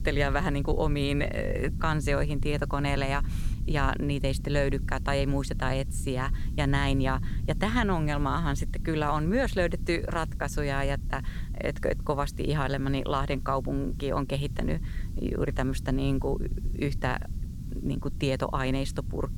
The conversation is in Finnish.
vähän niin kuin omiin ä, kansioihin tietokoneelle ja, ja niitä ei sitten löydykään tai ei muisteta etsiä ja näin. Ja, ja tähän ongelmaahan sitten kyllä on myös löydetty ratkaisuja ja että etkö et kovasti ihailemani Lahden kaupungin on kehittänyt juuri tämmöistä niin kuin yhtä niin